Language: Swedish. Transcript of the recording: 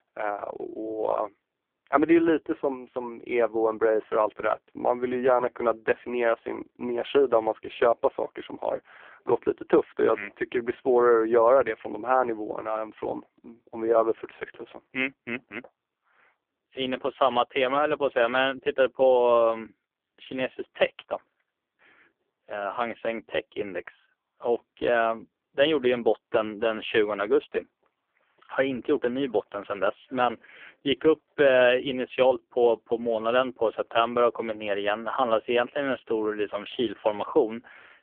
Mm. Uh, och, uh, ja, men det är lite som, som Evo Embracer och allt det där. Man vill ju gärna kunna definiera sin nedsida om man ska köpa saker som har gått lite tufft. Och Jag mm. tycker det blir svårare att göra det från de här nivåerna än från om vi är över 46 000. Mm. – mm. mm. inne på samma tema, höll jag på att säga. Men tittar på um, kinesisk tech, då. Uh, Hang Seng Tech Index. Och... Uh, den gjorde ju en botten den 20 augusti. Har inte gjort en ny botten sen dess, men gick upp initialt på, på månaden, på september och kommit ner igen. Det handlas egentligen om en stor liksom kilformation.